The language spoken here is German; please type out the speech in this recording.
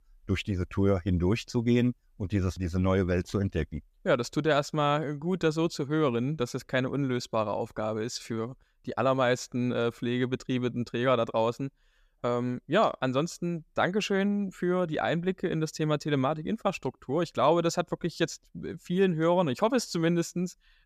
durch diese Tür hindurchzugehen und dieses diese neue Welt zu entdecken. Ja, das tut ja erstmal gut, das so zu hören, dass es keine unlösbare Aufgabe ist für die allermeisten äh, Pflegebetriebe und Träger da draußen. Ähm, ja, ansonsten, Dankeschön für die Einblicke in das Thema Telematikinfrastruktur. Ich glaube, das hat wirklich jetzt vielen Hörern, ich hoffe es zumindestens,